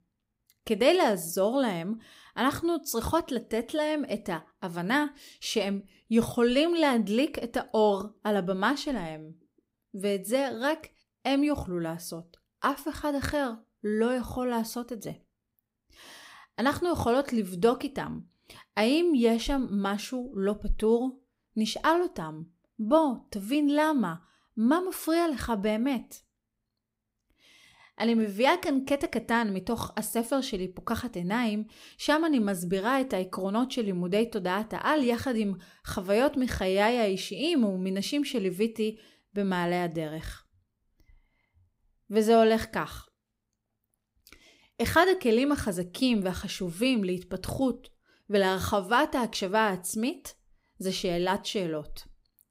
כדי לעזור להם, אנחנו צריכות לתת להם את ההבנה שהם יכולים להדליק את האור על הבמה שלהם, ואת זה רק הם יוכלו לעשות. אף אחד אחר לא יכול לעשות את זה. אנחנו יכולות לבדוק איתם. האם יש שם משהו לא פתור? נשאל אותם. בוא, תבין למה. מה מפריע לך באמת? אני מביאה כאן קטע קטן מתוך הספר שלי פוקחת עיניים, שם אני מסבירה את העקרונות של לימודי תודעת העל יחד עם חוויות מחיי האישיים ומנשים שליוויתי במעלה הדרך. וזה הולך כך. אחד הכלים החזקים והחשובים להתפתחות ולהרחבת ההקשבה העצמית זה שאלת שאלות.